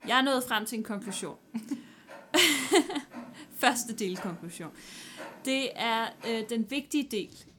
jeg er nået frem til en konklusion. Første del konklusion. Det er øh, den vigtige del